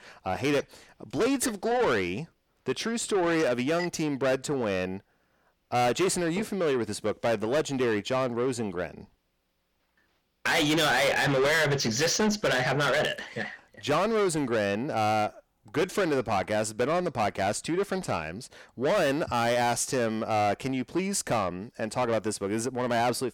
hate it. Blades of Glory, The True Story of a Young Team Bred to Win. Uh, Jason, are you familiar with this book by the legendary John Rosengren? I, you know, I, I'm aware of its existence, but I have not read it. John Rosengren, uh, Good friend of the podcast, been on the podcast two different times. One, I asked him, uh, can you please come and talk about this book? This is one of my